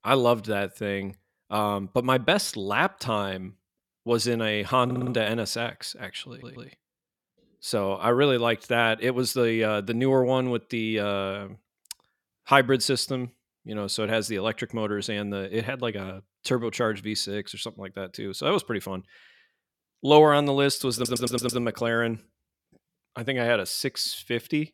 i loved that thing um, but my best lap time was in a honda nsx actually so I really liked that. It was the uh, the newer one with the uh, hybrid system, you know. So it has the electric motors and the it had like a turbocharged V six or something like that too. So that was pretty fun. Lower on the list was the McLaren. I think I had a six fifty